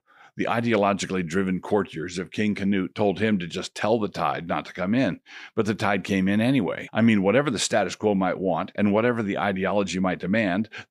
The ideologically driven courtiers of King Canute told him to just tell the tide not to come in, but the tide came in anyway. I mean, whatever the status quo might want, and whatever the ideology might demand,